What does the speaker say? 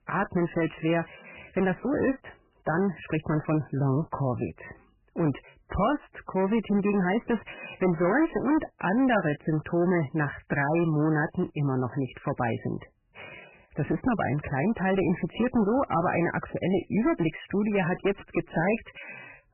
Atmen fällt schwer. Wenn das so ist, dann spricht man von Long COVID und Post-Covid hingegen heißt es, wenn solche und andere Symptome nach drei Monaten immer noch nicht vorbei sind. Das ist nur bei einem kleinen Teil der Infizierten so, aber eine aktuelle Überblicksstudie hat jetzt gezeigt,